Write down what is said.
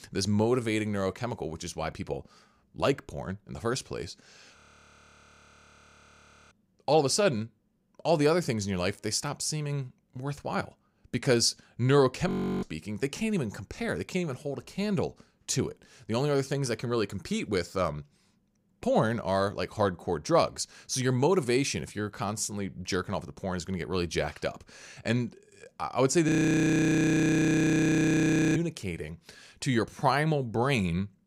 this motivating neurochemical, which is why people like porn in the first place. all of a sudden, all the other things in your life, they stop seeming worthwhile because neurochemically speaking, they can't even compare. They can't even hold a candle to it. The only other things that can really compete with, um, Porn are like hardcore drugs. So, your motivation, if you're constantly jerking off the porn, is going to get really jacked up. And I would say this communicating to your primal brain